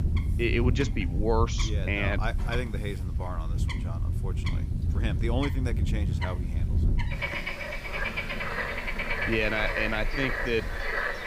It, it would just be worse. Yeah, and, no, I, I think the Hayes in the barn on this one, John. Unfortunately for him, the only thing that can change is how he handles it. Yeah, and I and I think that.